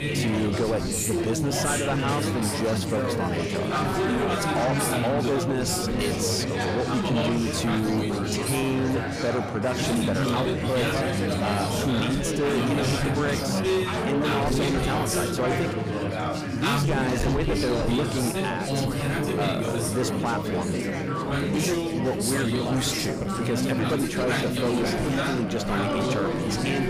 to go at the business side of the house than just focused on HR. It's all, it's all business. It's what we can do to retain better production, better output, uh, who needs to, you know hit the bricks. Mm-hmm. and then also on the talent side. So I think these guys, the way that they're looking at uh, this platform, isn't what we're used to because everybody tries to focus heavily just on the HR piece. And